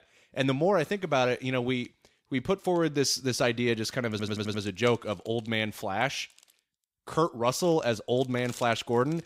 and the more i think about it you know we we put forward this this idea just kind of as a joke of old man flash Kurt Russell as Old Man Flash Gordon